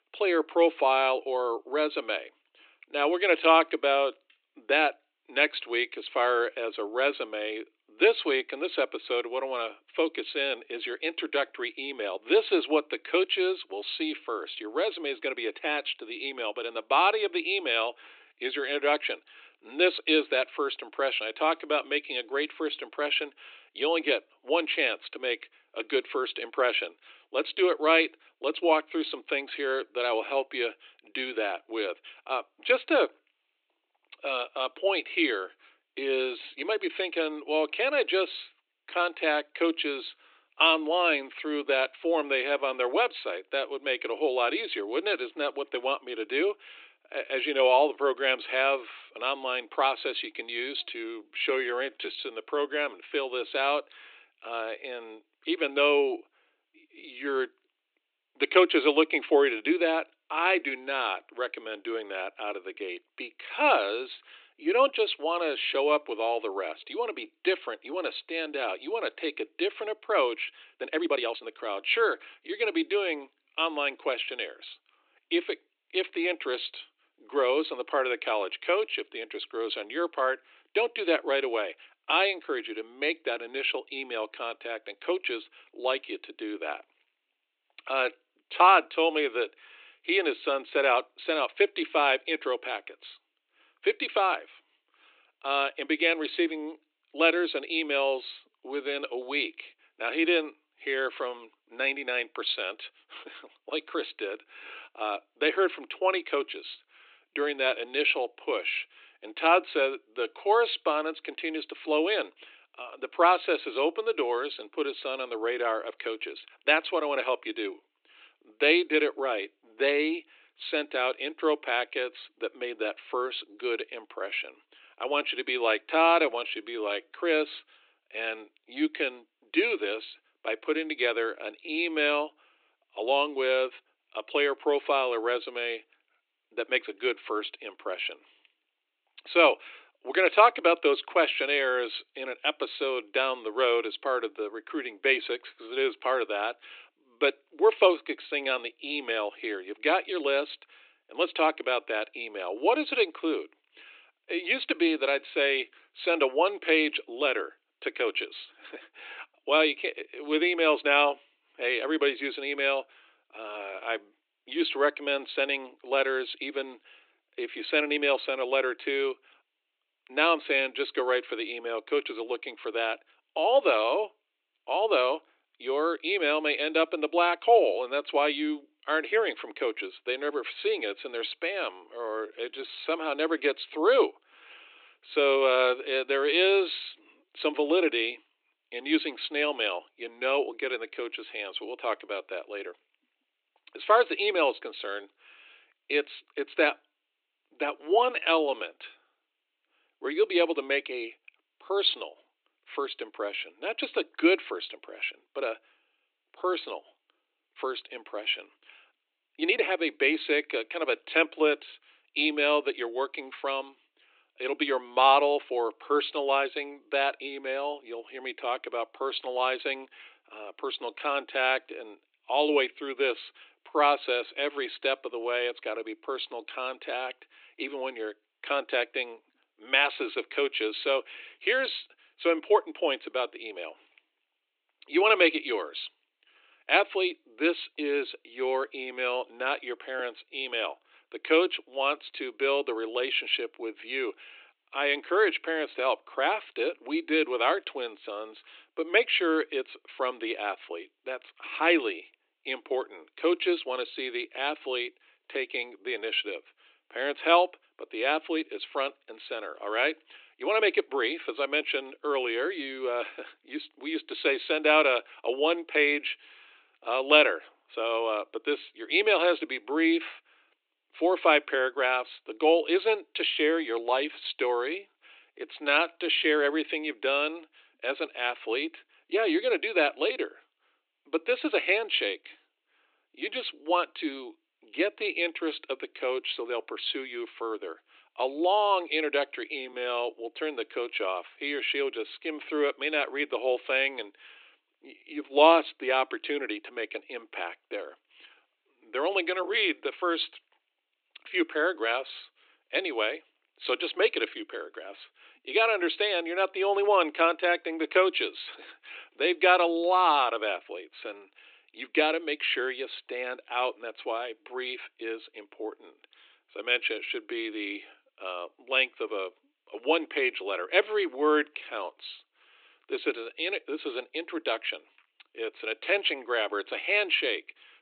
player profile or resume. Now, we're going to talk about that next week as far as a resume. This week in this episode, what I want to focus in is your introductory email. This is what the coaches will see first. Your resume is going to be attached to the email, but in the body of the email is your introduction. And this is that first impression. I talk about making a great first impression. You only get one chance to make a good first impression let's do it right let's walk through some things here that i will help you do that with uh, just a, uh, a point here is you might be thinking well can i just contact coaches online through that form they have on their website that would make it a whole lot easier wouldn't it isn't that what they want me to do as you know all the programs have an online process you can use to show your interest in the program and fill this out uh, in even though you're, the coaches are looking for you to do that, I do not recommend doing that out of the gate because you don't just wanna show up with all the rest. You wanna be different. You wanna stand out. You wanna take a different approach than everybody else in the crowd. Sure, you're gonna be doing online questionnaires. If, it, if the interest grows on the part of the college coach, if the interest grows on your part, don't do that right away. I encourage you to make that initial email contact, and coaches like you to do that. Uh, Todd told me that he and his son set out, sent out 55 intro packets, 55, uh, and began receiving letters and emails within a week. Now, he didn't hear from 99%, like Chris did. Uh, they heard from 20 coaches during that initial push. And Todd said, the correspondence continues to flow in. Uh, the process has opened the doors and put his son on the radar of coaches. That's what I want to help you do. They did it right. They sent out intro packets that made that first good impression. I want you to be like Todd. I want you to be like Chris. And you can do this by putting together an email along with a player profile or resume that makes a good first impression. So, we're going to talk about those questionnaires in an episode down the road as part of the recruiting basics because it is part of that. But we're focusing on the email here. You've got your list, and let's talk about that email. What does it include? It used to be that I'd say send a one page letter to coaches. well, you can't with emails now. Hey, everybody's using email. Uh, I used to recommend sending letters, even if you send an email send a letter to now i'm saying just go right for the email coaches are looking for that although although your email may end up in the black hole and that's why you aren't hearing from coaches they never seeing it. it's in their spam or it just somehow never gets through so uh, there is some validity in using snail mail you know it will get in the coach's hands but we'll talk about that later as far as the email is concerned it's it's that that one element where you'll be able to make a personal first impression, not just a good first impression, but a personal first impression. You need to have a basic, a kind of a template email that you're working from. It'll be your model for personalizing that email. You'll hear me talk about personalizing uh, personal contact and all the way through this process every step of the way it's got to be personal contact even when you're contacting masses of coaches so here's some important points about the email you want to make it yours athlete this is your email not your parents email the coach wants to build a relationship with you i encourage parents to help craft it we did with our twin sons but make sure it's from the athlete that's highly Important coaches want to see the athlete taking the initiative. Parents help, but the athlete is front and center. All right, you want to make it brief, as I mentioned earlier. You uh, used, we used to say, send out a, a one page uh, letter. So, uh, but this your email has to be brief four or five paragraphs. The goal isn't to share your life story, it's not to share everything you've done as an athlete. Yeah, you're going to do that later, but this is a handshake. You just want to get the interest of the coach so they'll pursue you further. A long introductory email will turn the coach off. He or she'll just skim through it, may not read the whole thing and you've lost the opportunity to make an impact there. They're only going to read the first few paragraphs anyway. So just make it a few paragraphs. You got to understand you're not the only one contacting the coaches. They've got a lot of athletes and you've got to make sure you stand out and that's why brief is important as i mentioned it should be the uh, length of a, a one page letter every word counts this is, an, this is an introduction it's an attention grabber it's a handshake